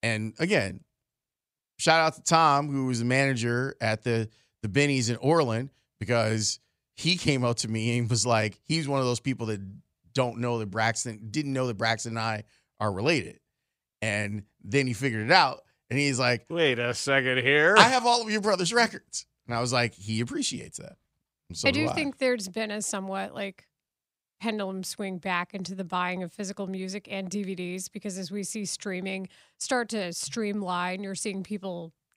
And again, shout out to Tom who was the manager at the the Benny's in orlando because he came up to me and was like, he's one of those people that don't know that Braxton didn't know that Braxton and I are related. And then he figured it out and he's like Wait a second here. I have all of your brother's records. And I was like, he appreciates that. So I do, do I. think there's been a somewhat like pendulum swing back into the buying of physical music and DVDs because as we see streaming start to streamline, you're seeing people